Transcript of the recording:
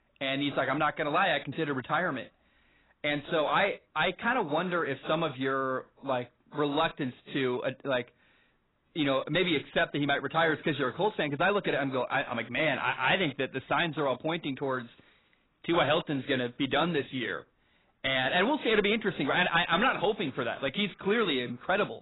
and he's like, "I'm not gonna lie, I consider retirement." And so I, I kind of wonder if some of your like reluctance to uh, like. You know, maybe accept that he might retire because you're a Colts fan. Because I look at it and go, I'm like, man, I, I think that the signs are all pointing towards T.Y. Hilton's going to be done this year. And and we'll see. It'll be interesting. And I, I'm not hoping for that. Like, he's clearly incredible.